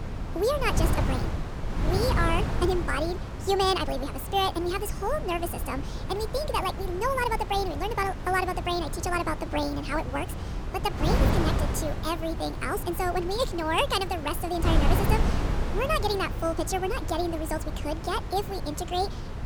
we are not just a brain. We are an embodied human i believe we have a spirit and we have this whole nervous system and we think that like we know a lot about the brain and we learned about a, a lot about the brain i teach a lot about the brain and how it works but the brain is connected to everything else and so when we ignore kind of the rest of the entire nervous system we're not getting that full picture we're not getting the results we could get if we integrate